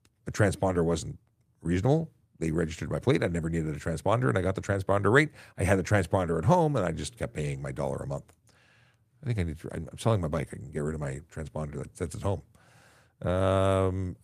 the transponder wasn't reasonable. They registered my plate. I never needed a transponder and I got the transponder rate. I had the transponder at home and I just kept paying my dollar a month. I think I need to, I'm selling my bike. I can get rid of my transponder that sits at home. Um,